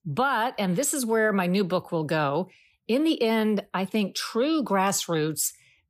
But, and this is where my new book will go. In the end, I think true grassroots